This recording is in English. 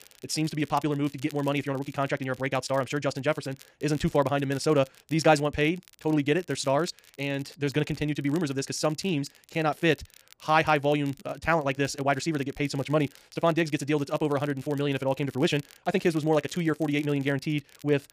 It seems to be a popular move to get more money if you're on a rookie contract and you're a breakout star. I'm sure Justin Jefferson isn't too far behind in Minnesota. These guys want paid, totally get it. They're stars and there's going to continue to be rumors of this cuz some teams cannot fit high high volume uh, talent like this at wide receiver that get paid so much money. Stefan Diggs gets a deal that's up over 104 million if it all came to fruition. I think his was more like a 2 year 48 million guaranteed with